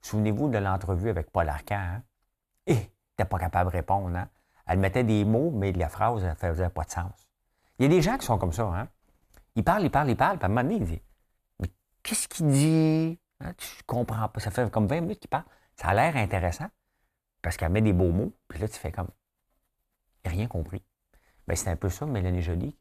Souvenez-vous de l'entrevue avec Paul Arcand. Hein? et Il n'était pas capable de répondre. Hein? Elle mettait des mots, mais de la phrase ne faisait pas de sens. Il y a des gens qui sont comme ça. Hein? Ils parlent, ils parlent, ils parlent, puis à un moment donné, ils disent Mais qu'est-ce qu'il dit? Hein? Tu comprends pas. Ça fait comme 20 minutes qu'il parle. Ça a l'air intéressant. Parce qu'elle met des beaux mots, puis là, tu fais comme. Rien compris. Bien, c'est un peu ça, Mélanie